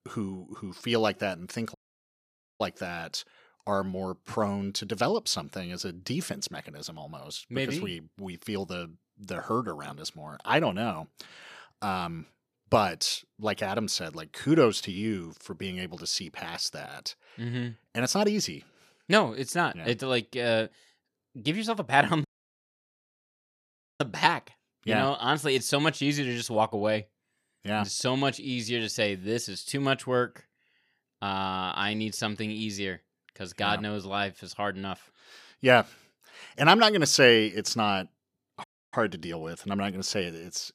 who who feel like that and think like that are more prone to develop something as a defense mechanism almost because Maybe. we we feel the the hurt around us more i don't know um, but like adam said like kudos to you for being able to see past that mm-hmm. and it's not easy no it's not yeah. it's like uh, give yourself a pat on the back you yeah. know honestly it's so much easier to just walk away yeah it's so much easier to say this is too much work uh, i need something easier because God yeah. knows life is hard enough. Yeah. And I'm not going to say it's not hard to deal with. And I'm not going to say it's,